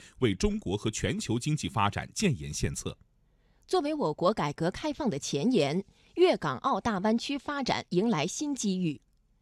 ，为中国和全球经济发展建言献策。作为我国改革开放的前沿，粤港澳大湾区发展迎来新机遇。